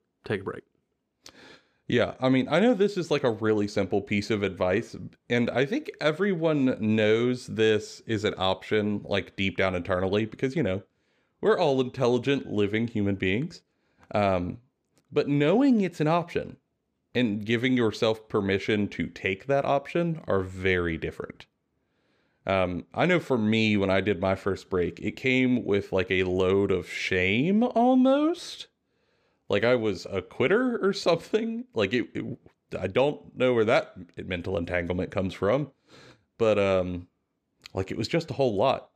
take a break. Yeah, I mean, I know this is like a really simple piece of advice, and I think everyone knows this is an option, like deep down internally, because, you know, we're all intelligent, living human beings. Um, but knowing it's an option and giving yourself permission to take that option are very different. Um, I know for me, when I did my first break, it came with like a load of shame almost like I was a quitter or something like it, it I don't know where that mental entanglement comes from but um like it was just a whole lot